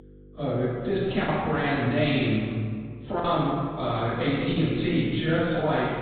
a discount brand name from uh, AT and T, just like.